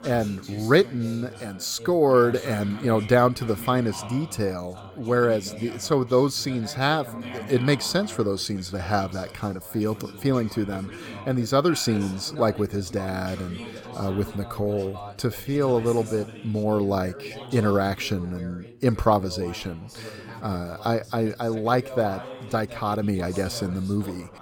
And written and scored, and you know down to the finest detail, whereas the so those scenes have it makes sense for those scenes to have that kind of feel feeling to them, and these other scenes, like with his dad and uh, with Nicole to feel a little bit more like interaction and improvisation uh, I, I I like that dichotomy I guess in the movie